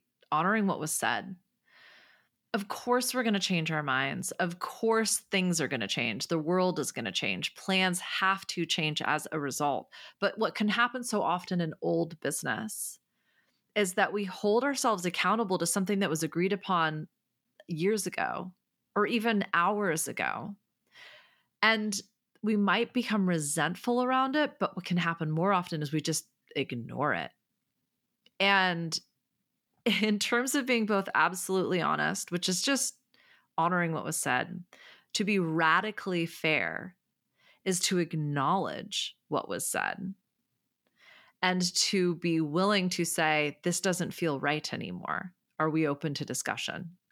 honoring what was said. Of course, we're gonna change our minds. Of course, things are gonna change. The world is gonna change. Plans have to change as a result. But what can happen so often in old business? Is that we hold ourselves accountable to something that was agreed upon years ago or even hours ago. And we might become resentful around it, but what can happen more often is we just ignore it. And in terms of being both absolutely honest, which is just honoring what was said, to be radically fair is to acknowledge what was said. And to be willing to say, this doesn't feel right anymore. Are we open to discussion?